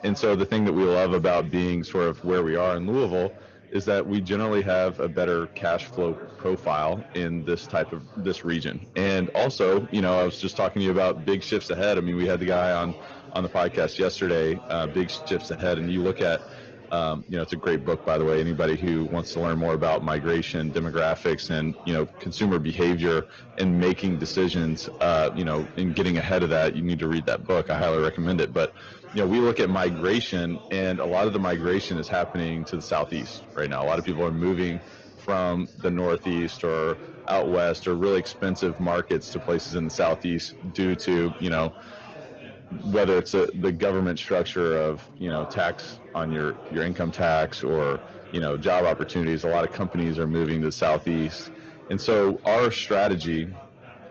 And so the thing that we love about being sort of where we are in Louisville is that we generally have a better cash flow profile in this type of this region. And also, you know, I was just talking to you about big shifts ahead. I mean, we had the guy on on the podcast yesterday, uh, big shifts ahead. And you look at, um, you know, it's a great book, by the way. Anybody who wants to learn more about migration, demographics, and you know, consumer behavior and making decisions, uh, you know, in getting ahead of that, you need to read that book. I highly recommend it. But you know we look at migration and a lot of the migration is happening to the southeast right now a lot of people are moving from the northeast or out west or really expensive markets to places in the southeast due to you know whether it's a, the government structure of you know tax on your your income tax or you know job opportunities a lot of companies are moving to the southeast and so our strategy